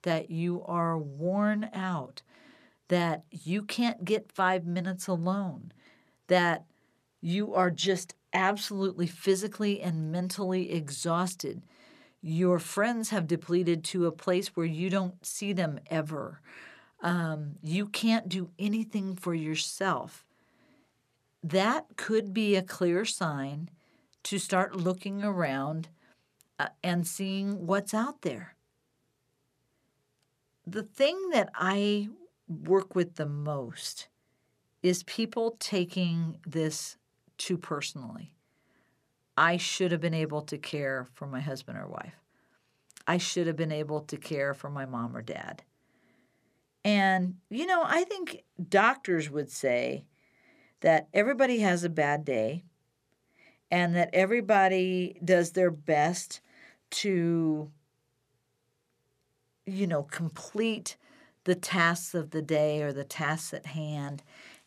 that you are worn out, that you can't get five minutes alone, that you are just absolutely physically and mentally exhausted, your friends have depleted to a place where you don't see them ever. Um, you can't do anything for yourself. That could be a clear sign to start looking around uh, and seeing what's out there. The thing that I work with the most is people taking this too personally. I should have been able to care for my husband or wife, I should have been able to care for my mom or dad. And, you know, I think doctors would say that everybody has a bad day and that everybody does their best to, you know, complete the tasks of the day or the tasks at hand